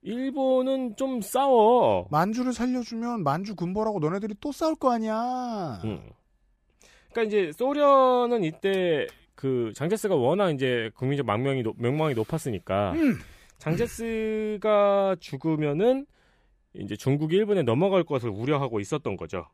일본은 좀 싸워. 만주를 살려주면 만주 군벌하고 너네들이 또 싸울 거 아니야. 음. 그러니까 이제 소련은 이때. 그, 장제스가 워낙 이제 국민적 망명이, 명망이 높았으니까. 음. 장제스가 죽으면은 이제 중국이 일본에 넘어갈 것을 우려하고 있었던 거죠.